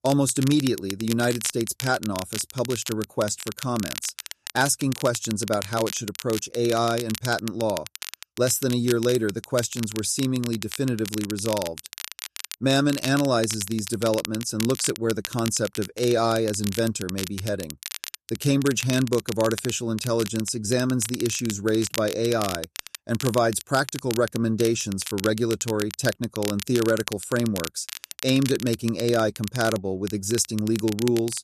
Almost immediately, the United States Patent Office published a request for comments, asking questions about how it should approach AI and patent law. Less than a year later, the questions were seemingly definitively resolved. Mammon analyzes these developments and looks at where the concept of AI as inventor may be heading. The Cambridge Handbook of Artificial Intelligence examines the issues raised by AI and provides practical recommendations for regulatory, technical, and theoretical frameworks aimed at making AI compatible with existing legal rules,